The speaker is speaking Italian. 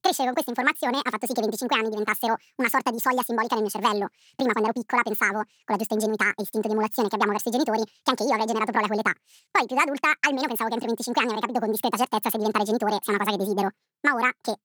Crescere con questa informazione ha fatto sì che i 25 anni diventassero una sorta di soglia simbolica nel mio cervello. Prima, quando ero piccola, pensavo, con la giusta ingenuità e istinto di emulazione che abbiamo verso i genitori, che anche io avrei generato prole a quell'età. Poi, più da adulta, almeno pensavo che entro i 25 anni avrei capito con discreta certezza se diventare genitore sia una cosa che desidero. Ma ora che